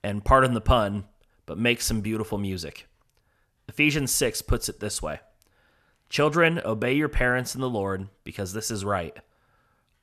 and pardon the pun, but make some beautiful music. Ephesians 6 puts it this way Children, obey your parents in the Lord, because this is right.